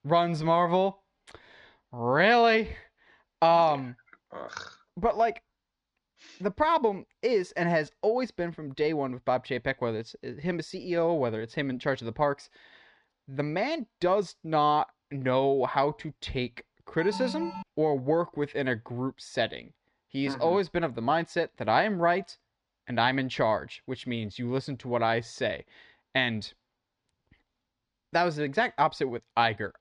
runs marvel really um But, like, the problem is and has always been from day one with Bob J. Peck, whether it's him as CEO, whether it's him in charge of the parks, the man does not know how to take criticism or work within a group setting. He's mm-hmm. always been of the mindset that I am right and I'm in charge, which means you listen to what I say. And that was the exact opposite with Iger.